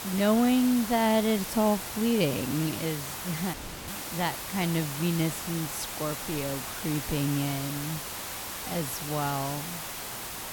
knowing that it's all fleeting, is that, that kind of venus and scorpio creeping in as well.